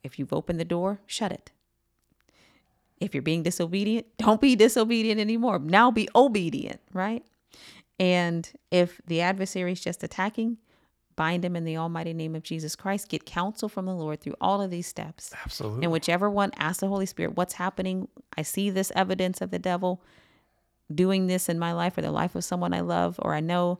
If you've opened the door, shut it. If you're being disobedient, don't be disobedient anymore. Now be obedient, right? And if the adversary is just attacking, Bind him in the almighty name of Jesus Christ. Get counsel from the Lord through all of these steps. Absolutely. And whichever one, ask the Holy Spirit what's happening. I see this evidence of the devil doing this in my life or the life of someone I love, or I know